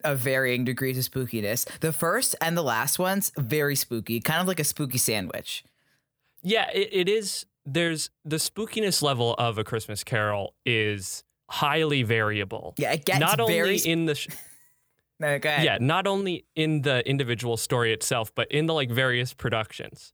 of varying degrees of spookiness. The first and the last ones very spooky, kind of like a spooky sandwich. Yeah, it, it is. There's the spookiness level of A Christmas Carol is highly variable yeah it gets not very... only in the sh- no, yeah not only in the individual story itself but in the like various productions